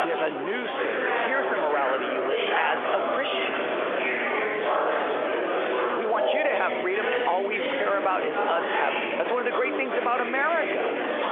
there's a new standard here's the morality you live as a Christian we want you to have freedom and all we care about is us have that's one of the great things about America